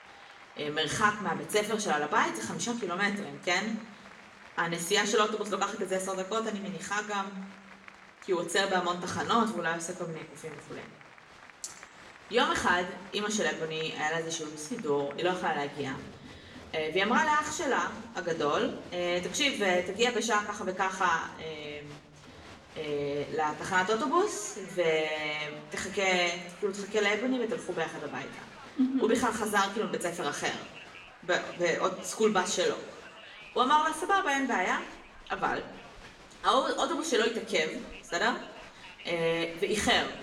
מהבית ספר שלה לבית זה חמישה קילומטרים, כן? הנסיעה של האוטובוס לוקחת את זה עשר דקות, אני מניחה גם. כי הוא עוצר בהמון תחנות, ואולי עושה כל מיני עיקופים וכולי. יום אחד, אמא של אבוני, היה לה איזשהו סידור, היא לא יכולה להגיע, והיא אמרה לאח שלה, הגדול, תקשיב, תגיע בשעה ככה וככה לתחנת אוטובוס, ותחכה, כאילו תחכה לאבוני ותלכו ביחד הביתה. הוא בכלל חזר כאילו מבית ספר אחר, בעוד בסקולבאס שלו. הוא אמר לה, סבבה, אין בעיה, אבל האוטובוס שלו התעכב, בסדר? Uh, ואיחר.